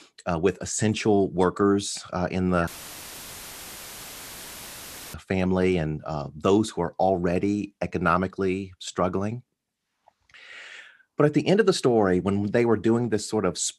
uh, with essential workers uh, in the family and uh, those who are already economically struggling. But at the end of the story, when they were doing this sort of